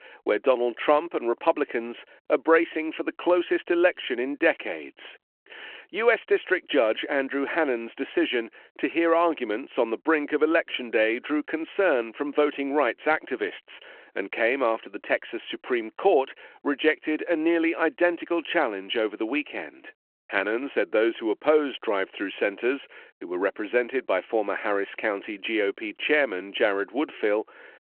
where Donald Trump and Republicans are bracing for the closest election in decades. US district judge Andrew Hannan's decision to hear arguments on the brink of election day drew concern from voting rights activists and came after the Texas Supreme Court rejected a nearly identical challenge over the weekend. Hannon said those who opposed drive-through centres who were represented by former harris county gop chairman jared woodfill